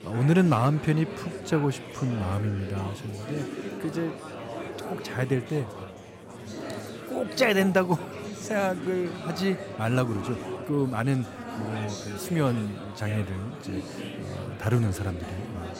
오늘은 마음 편히 푹 자고 싶은 마음입니다 하셨는데요. 그제 꼭 자야 될때꼭 자야 된다고 생각을 하지 말라고 그러죠. 그 많은, 뭐, 수면 장애를 이제, 어, 다루는 사람들이요. 음.